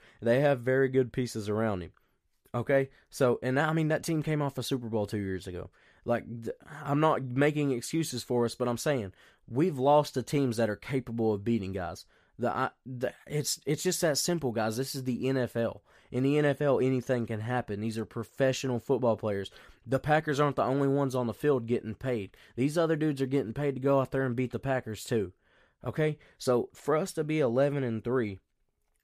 They have very good pieces around him. Okay? So, and I mean, that team came off a of Super Bowl 2 years ago like I'm not making excuses for us but I'm saying we've lost the teams that are capable of beating guys the, I, the it's it's just that simple guys this is the NFL in the NFL anything can happen these are professional football players the packers aren't the only ones on the field getting paid these other dudes are getting paid to go out there and beat the packers too okay so for us to be 11 and 3